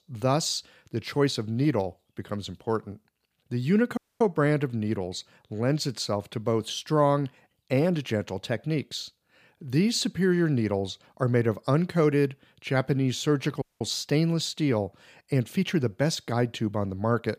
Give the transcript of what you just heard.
Thus, the choice of needle becomes important. The Unico brand of needles lends itself to both strong and gentle techniques. These superior needles are made of uncoated Japanese surgical stainless steel and feature the best guide tube on the